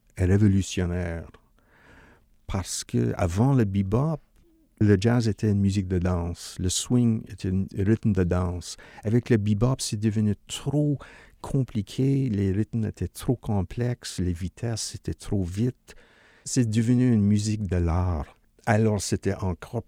révolutionnaire, parce que avant le bebop, le jazz était une musique de danse. Le swing était un rythme de danse. Avec le bebop, c'est devenu trop compliqué. Les rythmes étaient trop complexes. Les vitesses étaient trop vite. C'est devenu une musique de l'art. Alors, c'était encore